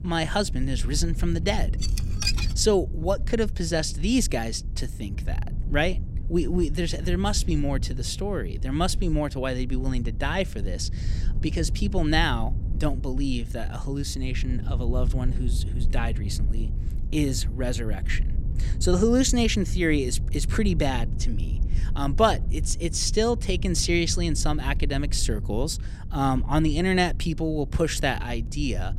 my husband has risen from the dead. So what could have possessed these guys to think that, right? We, we, there's there must be more to the story. There must be more to why they'd be willing to die for this, because people now don't believe that a hallucination of a loved one who's who's died recently is resurrection. So the hallucination theory is is pretty bad to me, um, but it's it's still taken seriously in some academic circles. Um, on the internet, people will push that idea,